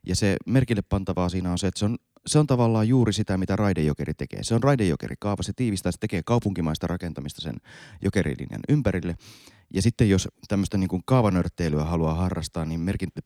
Ja se merkille pantavaa siinä on se, että se on, se on tavallaan juuri sitä, mitä raidejokeri tekee. Se on raidejokeri kaava, se tiivistää, se tekee kaupunkimaista rakentamista sen jokerilinjan ympärille. Ja sitten jos tämmöistä niin kaavanörtteilyä haluaa harrastaa, niin